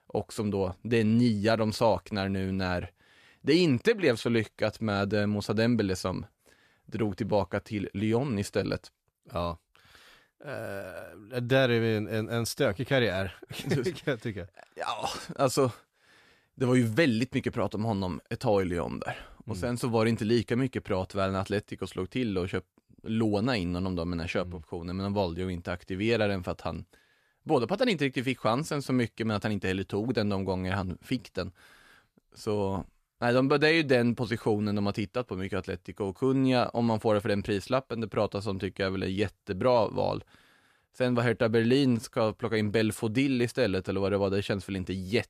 Och som då, det är de saknar nu när det inte blev så lyckat med Musa som drog tillbaka till Lyon istället. Ja. Uh, där är vi en, en, en stökig karriär, jag Ja, alltså. Det var ju väldigt mycket prat om honom ett tag där. Och mm. sen så var det inte lika mycket prat när Atletico slog till och låna in honom då med den här köpoptionen. Men de valde ju inte att aktivera den för att han, både på att han inte riktigt fick chansen så mycket men att han inte heller tog den de gånger han fick den. Så, nej, de, det är ju den positionen de har tittat på mycket, Atletico och Kunja. Om man får det för den prislappen det pratas om tycker jag är väl är jättebra val. Sen var Herta Berlin ska plocka in Belfodil istället eller vad det var, det känns väl inte